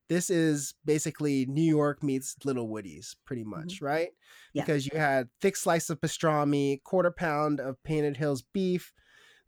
this is basically New York meets Little Woodies pretty much, mm-hmm. right? Yeah. Because you had thick slice of pastrami, quarter pound of Painted Hills beef,